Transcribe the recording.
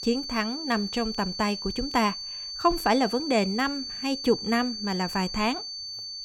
chiến thắng nằm trong tầm tay của chúng ta. Không phải là vấn đề năm hay chục năm mà là vài tháng.